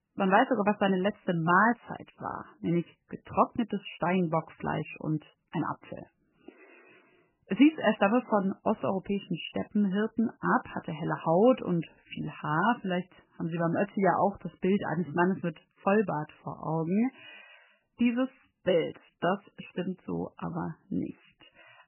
man weiß sogar, was seine letzte Mahlzeit war: nämlich getrocknetes Steinbockfleisch und ein Apfel. Es hieß, er stamme von osteuropäischen Steppenhirten ab, hatte helle Haut und viel Haar. Vielleicht haben Sie beim Ötzi ja auch das Bild eines Mannes mit Vollbart vor Augen. Dieses Bild, das stimmt so aber nicht.